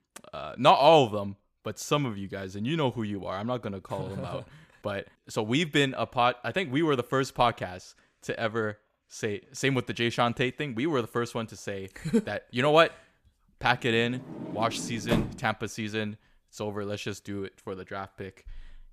uh, not all of them but some of you guys and you know who you are i'm not gonna call them out but so we've been a pot i think we were the first podcast to ever say same with the jay Tate thing we were the first one to say that you know what pack it in wash season tampa season it's over let's just do it for the draft pick